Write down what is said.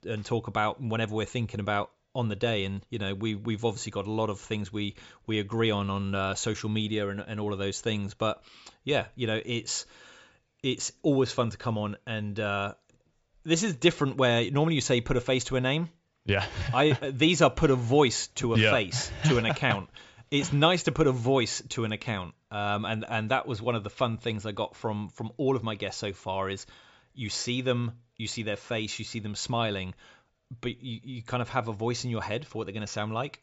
and talk about whatever we're thinking about on the day and you know we we've obviously got a lot of things we we agree on on uh, social media and, and all of those things but yeah you know it's it's always fun to come on and uh this is different. Where normally you say put a face to a name, yeah. I these are put a voice to a yeah. face to an account. it's nice to put a voice to an account, um, and and that was one of the fun things I got from from all of my guests so far is, you see them, you see their face, you see them smiling, but you you kind of have a voice in your head for what they're going to sound like.